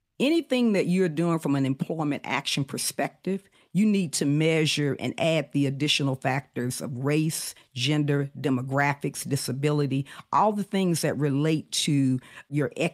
Anything that you're doing from an employment action perspective, you need to measure and add the additional factors of race, gender, demographics, disability, all the things that relate to your